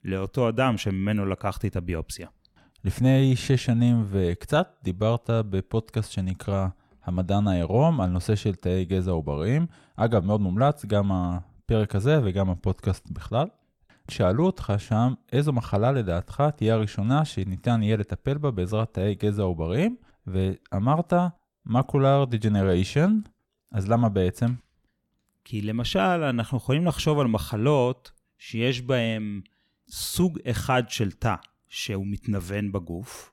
לאותו אדם שממנו לקחתי את הביופסיה. לפני שש שנים וקצת דיברת בפודקאסט שנקרא המדען העירום על נושא של תאי גזע עובריים. אגב, מאוד מומלץ גם הפרק הזה וגם הפודקאסט בכלל. שאלו אותך שם, איזו מחלה לדעתך תהיה הראשונה שניתן יהיה לטפל בה בעזרת תאי גזע עוברים? ואמרת, Macular Degeration, אז למה בעצם? כי למשל, אנחנו יכולים לחשוב על מחלות שיש בהן סוג אחד של תא שהוא מתנוון בגוף.